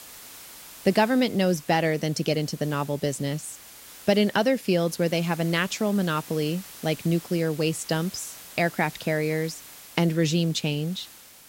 The government knows better than to get into the novel business, but in other fields where they have a natural monopoly, like nuclear waste dumps, Aircraft carriers, and regime change,